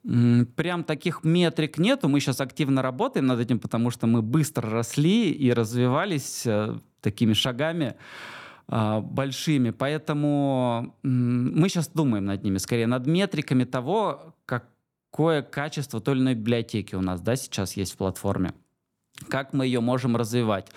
Прям таких метрик нету. Мы сейчас активно работаем над этим, потому что мы быстро росли и развивались такими шагами большими. Поэтому мы сейчас думаем над ними, скорее над метриками того, какое качество той или иной библиотеки у нас да, сейчас есть в платформе как мы ее можем развивать.